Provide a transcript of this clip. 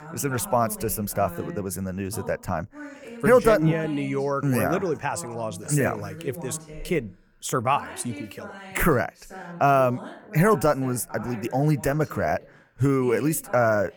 was in response to some stuff that, w- that was in the news at that time. Virginia, Harold, Dutton, New York, yeah. were literally passing laws this year. Like, if this kid survives, you can kill him. Correct. Um, Harold Dutton was, I believe, the only Democrat who, at least